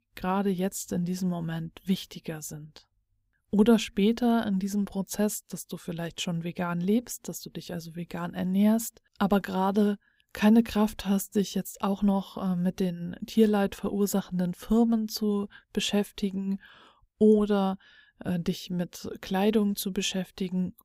gerade jetzt in diesem Moment wichtiger sind. Oder später in diesem Prozess, dass du vielleicht schon vegan lebst, dass du dich also vegan ernährst, aber gerade keine Kraft hast, dich jetzt auch noch mit den Tierleid verursachenden Firmen zu beschäftigen oder dich mit Kleidung zu beschäftigen